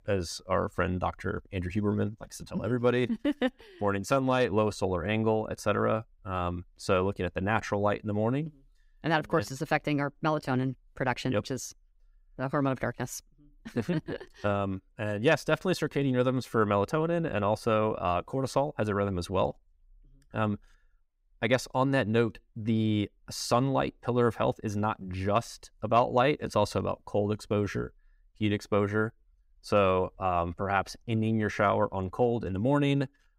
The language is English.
as our friend dr andrew huberman likes to tell everybody morning sunlight low solar angle etc um, so looking at the natural light in the morning and that of course is affecting our melatonin production yep. which is the hormone of darkness um and yes definitely circadian rhythms for melatonin and also uh cortisol has a rhythm as well um i guess on that note the sunlight pillar of health is not just about light it's also about cold exposure heat exposure so um perhaps ending your shower on cold in the morning